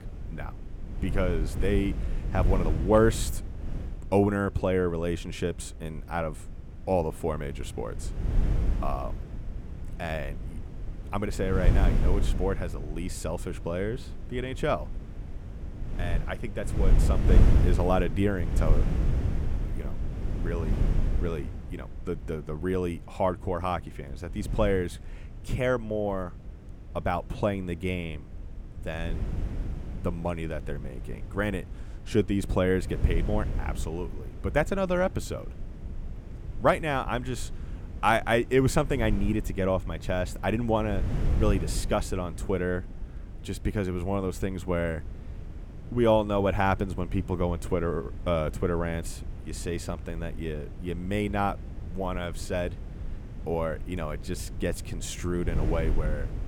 no because they have one of the worst owner player relationships in out of all the four major sports um and i'm going to say it right now you know which sport has the least selfish players the nhl and i think that's what something is a lot of deering to you know really really you know the the the really hardcore hockey fans that these players care more about playing the game than the money that they're making granted should these players get paid more absolutely but that's another episode right now i'm just I, I it was something I needed to get off my chest. I didn't want to really discuss it on Twitter just because it was one of those things where we all know what happens when people go on Twitter uh, Twitter rants. You say something that you you may not want to have said or you know, it just gets construed in a way where,